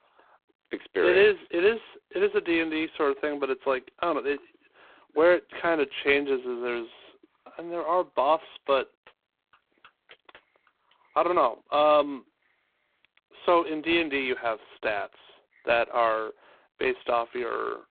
Experience. it is it is it is a d&d sort of thing but it's like i don't know it, where it kind of changes is there's and there are buffs but i don't know um so in d&d you have stats that are based off your